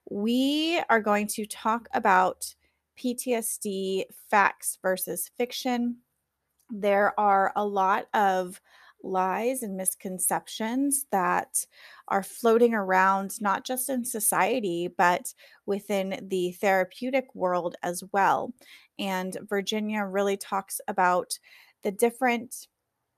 we are going to talk about PTSD facts versus fiction there are a lot of lies and misconceptions that are floating around not just in society but within the therapeutic world as well and virginia really talks about the different